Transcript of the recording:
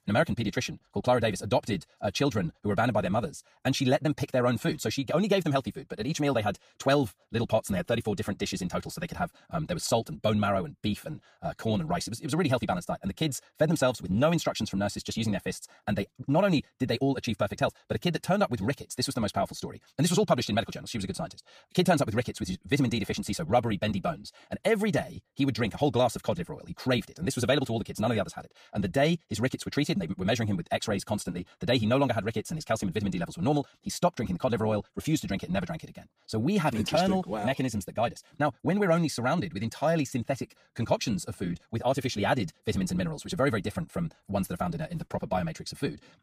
an american pediatrician called clara davis adopted uh, children who were abandoned by their mothers. And she let them pick their own food. So she only gave them healthy food, but at each meal they had 12. Little pots, and they had thirty-four different dishes in total, so they could have. Um, there was salt, and bone marrow, and beef, and uh, corn, and rice. It was it was a really healthy, balanced diet, and the kids fed themselves with no instructions from nurses, just using their fists. And they not only did they all achieve perfect health, but a kid that turned up with rickets. This was the most powerful story, and this was all published in medical journals. She was a good scientist. A Kid turns up with rickets with vitamin D deficiency, so rubbery, bendy bones, and every day. He would drink a whole glass of cod liver oil. He craved it. And this was available to all the kids. None of the others had it. And the day his rickets were treated and they were measuring him with x-rays constantly, the day he no longer had rickets and his calcium and vitamin D levels were normal, he stopped drinking the cod liver oil, refused to drink it and never drank it again. So we have internal wow. mechanisms that guide us. Now, when we're only surrounded with entirely synthetic Concoctions of food with artificially added vitamins and minerals, which are very, very different from ones that are found in, a, in the proper biomatrix of food.